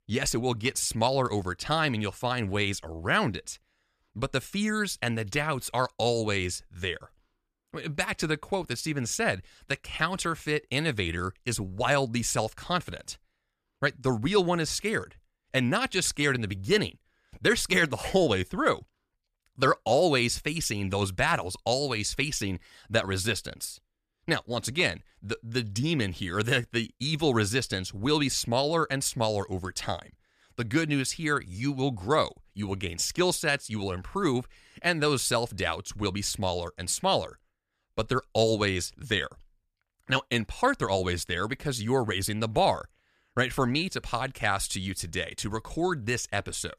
yes it will get smaller over time and you'll find ways around it but the fears and the doubts are always there back to the quote that steven said the counterfeit innovator is wildly self-confident right the real one is scared and not just scared in the beginning they're scared the whole way through they're always facing those battles always facing that resistance. now once again, the the demon here the, the evil resistance will be smaller and smaller over time. the good news here you will grow you will gain skill sets, you will improve and those self-doubts will be smaller and smaller but they're always there. now in part they're always there because you are raising the bar right for me to podcast to you today to record this